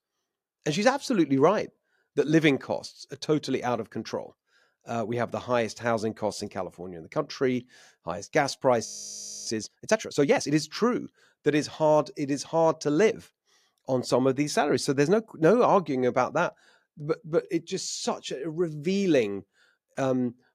and she's absolutely right that living costs are totally out of control. Uh, we have the highest housing costs in California in the country, highest gas prices, etc. So yes, it is true that it's hard. It is hard to live on some of these salaries. So there's no no arguing about that. But but it's just such a revealing. Um,